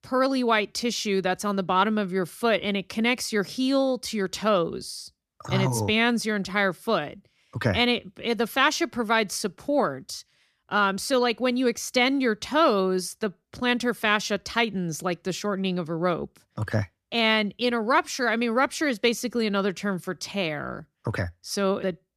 pearly white tissue that's on the bottom of your foot, and it connects your heel to your toes, and oh. it spans your entire foot. Okay. And it, it the fascia provides support. Um, so like when you extend your toes, the plantar fascia tightens like the shortening of a rope. Okay. And in a rupture, I mean rupture is basically another term for tear. Okay. So the